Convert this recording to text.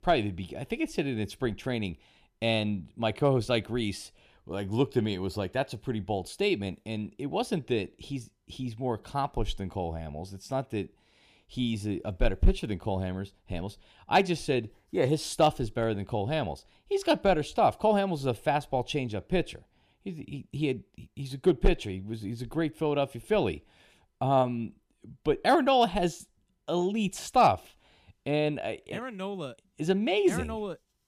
prior, the i think i said it in spring training, and my co-host, like reese, like looked at me and was like, that's a pretty bold statement. and it wasn't that he's he's more accomplished than cole hamels. it's not that he's a, a better pitcher than cole Hamers, hamels. i just said, yeah, his stuff is better than cole hamels. he's got better stuff. cole hamels is a fastball changeup pitcher. he's, he, he had, he's a good pitcher. He was he's a great philadelphia philly. Um, but aaron nola has elite stuff and aaron nola is amazing aaron nola,